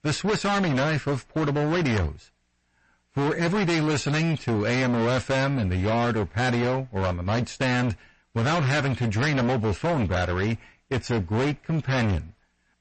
the Swiss Army knife of portable radios. For everyday listening to AM or FM in the yard or patio or on the nightstand without having to drain a mobile phone battery, it's a great companion.